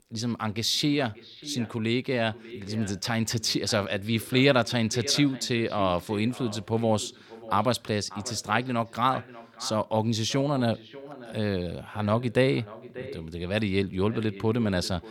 ligesom, engagerer sine kollegaer. Ligesom, at vi er flere, der tager initiativ til at få indflydelse på vores arbejdsplads i tilstrækkelig nok grad. Så organisationerne øh, har nok i dag, det kan være, at det hjælper lidt på det, men altså